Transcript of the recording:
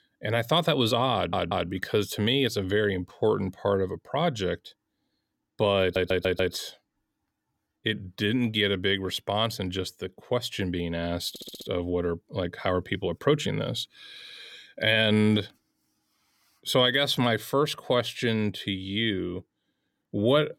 And I thought that was odd because to me, it's a very important part of a project, but it didn't get a big response in just the question being asked of what are, like, how are people approaching this? And so, I guess my first question to you what